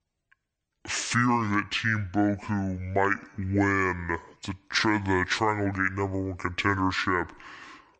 fearing that team boku might win the, tri- the triangle gate number one contendership